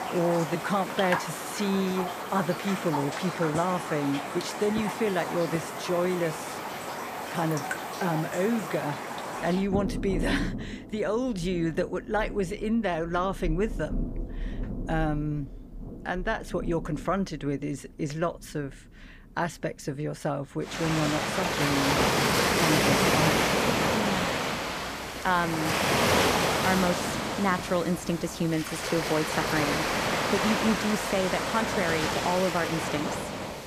or they can't bear to see other people or people laughing, which then you feel like you're this joyless kind of um, ogre, and you want to be the the old you that like was in there laughing with them. Um, and that's what you're confronted with is, is lots of aspects of yourself, which when you're not suffering, kind of go quiet. Yeah. Um, our most natural instinct as humans is to avoid suffering. But you, you do say that, contrary to all of our instincts,